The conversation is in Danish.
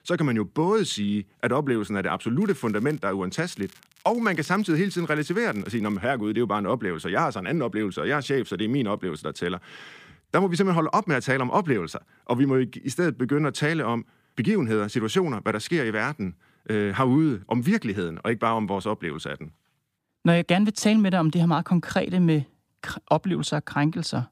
så kan man jo både sige, at oplevelsen er det absolute fundament, der er uantasteligt, og man kan samtidig hele tiden relativere den og sige, at det er jo bare en oplevelse, og jeg har en anden oplevelse, og jeg er chef, så det er min oplevelse, der tæller. Der må vi simpelthen holde op med at tale om oplevelser, og vi må i stedet begynde at tale om begivenheder, situationer, hvad der sker i verden, øh, herude, om virkeligheden, og ikke bare om vores oplevelse af den. Når jeg gerne vil tale med dig om det her meget konkrete med k- oplevelser og krænkelser,